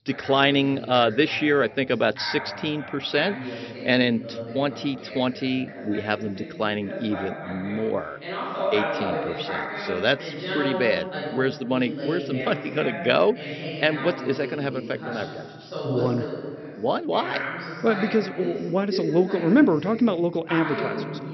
declining uh, this year. I think about sixteen percent, and in twenty twenty, we have them declining even more, eighteen percent. So that's pretty bad. Where's the money? Where's the money going to go? And what is that going to have an effect on advertisers? One, one, why? Well, because why does a local? Remember, we're talking about local advertisers.